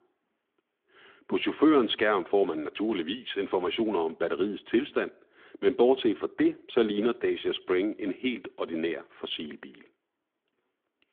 På chaufførens skærm får man naturligvis informationer om batteriets tilstand, men bortset fra det, så ligner Dacia Spring en helt ordinær fossilbil.